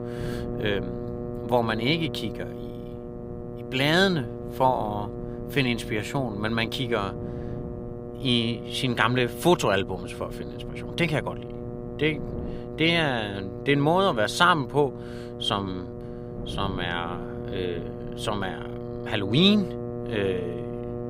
hvor man ikke kigger i, i bladene for at finde inspiration, men man kigger i sine gamle fotoalbums for at finde inspiration. Det kan jeg godt lide. Det, det, er, det er en måde at være sammen på, som, som er øh, som er Halloween øh,